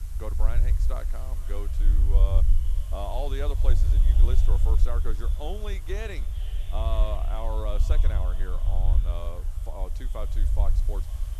go to Brianhanks.com, go to uh, uh all the other places and you can listen to our first hour because you're only getting uh our uh, second hour here on uh two five two Fox Sports.